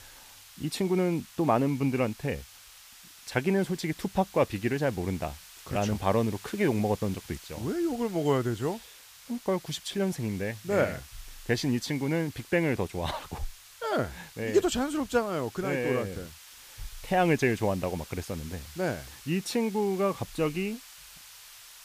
이 친구는 또 많은 분들한테 자기는 솔직히 투팍과 비기를 잘 모른다라는 그렇죠. 발언으로 크게 욕먹었던 적도 있죠. 왜 욕을 먹어야 되죠? 그러니까 97년생인데. 네. 네. 대신 이 친구는 빅뱅을 더 좋아하고. 네. 네. 이게 더 자연스럽잖아요. 그 나이 네. 또한테 네. 태양을 제일 좋아한다고 막 그랬었는데, 네. 이 친구가 갑자기